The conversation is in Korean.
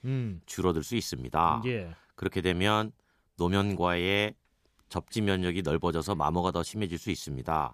줄어들 수 있습니다. 예. 그렇게 되면 노면과의 접지 면적이 넓어져서 마모가 더 심해질 수 있습니다.